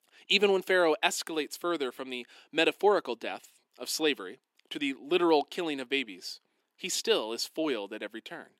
Even when Pharaoh escalates further from the metaphorical death of slavery to the literal killing of babies, he still is foiled at every turn.